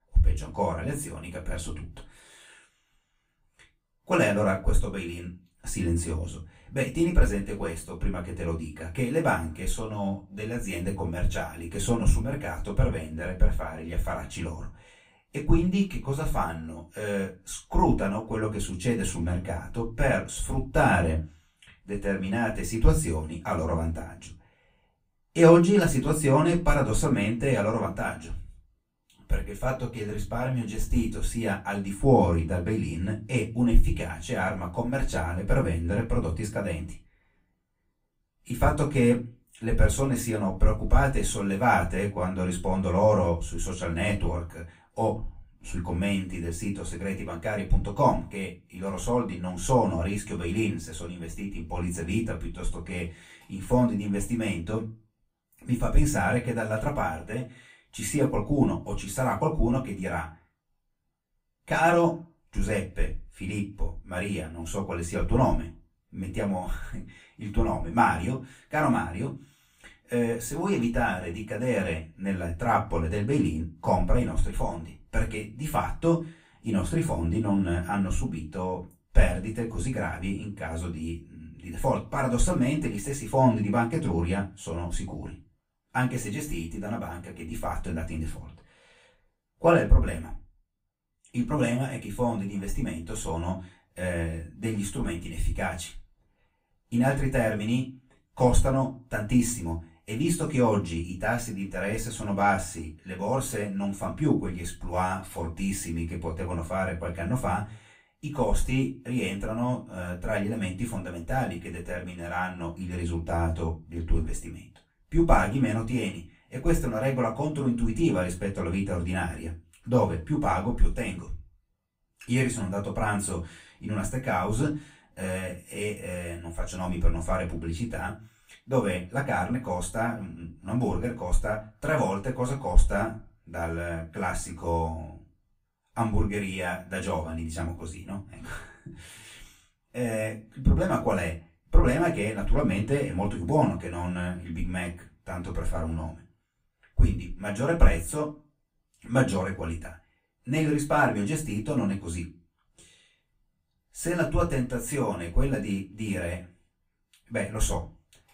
peggio ancora, le azioni, che ha perso tutto. Qual è allora questo bail-in silenzioso? Beh, tieni presente questo prima che te lo dica, che le banche sono delle aziende commerciali, che sono sul mercato per vendere, per fare gli affaracci loro. E quindi che cosa fanno? Eh, scrutano quello che succede sul mercato per sfruttare determinate situazioni a loro vantaggio. E oggi la situazione paradossalmente è a loro vantaggio. Perché il fatto che il risparmio gestito sia al di fuori dal bail-in è un'efficace arma commerciale per vendere prodotti scadenti. Il fatto che le persone siano preoccupate e sollevate quando rispondo loro sui social network o sui commenti del sito segretibancari.com che i loro soldi non sono a rischio bail-in se sono investiti in polizze vita piuttosto che in fondi di investimento, mi fa pensare che dall'altra parte ci sia qualcuno o ci sarà qualcuno che dirà, caro Giuseppe, Filippo, Maria, non so quale sia il tuo nome, mettiamo il tuo nome, Mario, caro Mario, eh, se vuoi evitare di cadere nelle trappole del bail-in, compra i nostri fondi, perché di fatto i nostri fondi non hanno subito perdite così gravi in caso di, di default. Paradossalmente gli stessi fondi di Banca Etruria sono sicuri anche se gestiti da una banca che di fatto è andata in default. Qual è il problema? Il problema è che i fondi di investimento sono eh, degli strumenti inefficaci. In altri termini, costano tantissimo e visto che oggi i tassi di interesse sono bassi, le borse non fanno più quegli exploit fortissimi che potevano fare qualche anno fa, i costi rientrano eh, tra gli elementi fondamentali che determineranno il risultato del tuo investimento. Più paghi, meno tieni. E questa è una regola controintuitiva rispetto alla vita ordinaria, dove più pago, più ottengo. Ieri sono andato a pranzo in una steakhouse, eh, e eh, non faccio nomi per non fare pubblicità, dove la carne costa, un hamburger costa tre volte cosa costa dal classico hamburgeria da giovani, diciamo così. No? Ecco. Eh, il problema qual è? Il problema è che naturalmente è molto più buono che non il Big Mac, tanto per fare un nome. Quindi maggiore prezzo, maggiore qualità. Nel risparmio gestito non è così. Se la tua tentazione è quella di dire, beh lo so,